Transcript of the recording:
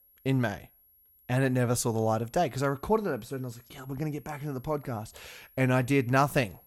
in May. And it never saw the light of day because I recorded that episode and I was like, yeah, we're going to get back into the podcast. And I did nothing